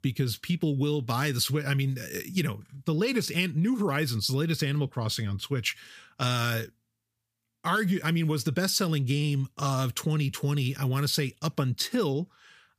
because people will buy the switch. i mean you know the latest and new horizons the latest animal crossing on switch uh argue i mean was the best selling game of 2020 i want to say up until